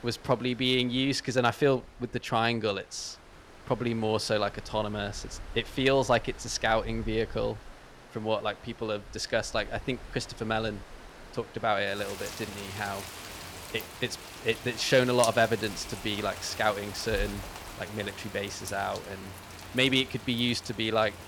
was probably being used. Because then I feel with the triangle, it's probably more so like autonomous. It's it feels like it's a scouting vehicle. From what like people have discussed, like I think Christopher Mellon talked about it a little bit, didn't he? How it it's it, it's shown a lot of evidence to be like scouting certain like military bases out, and maybe it could be used to be like.